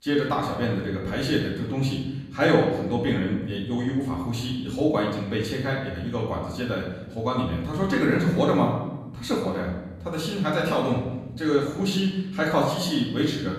接着大小便的这个排泄的这东西，还有很多病人也由于无法呼吸，以喉管已经被切开，也一个管子接在喉管里面。”他说：“这个人是活着吗？他是活着呀、啊，他的心还在跳动，这个呼吸还靠机器维持